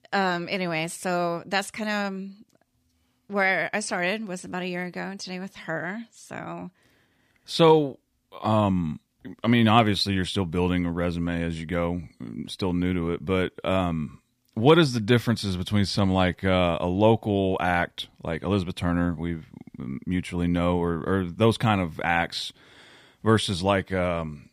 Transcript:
Um anyway, so that's kind of where I started was about a year ago and today with her. So So um I mean obviously you're still building a resume as you go, I'm still new to it, but um what is the differences between some like uh, a local act like Elizabeth Turner, we've mutually know or or those kind of acts versus like um a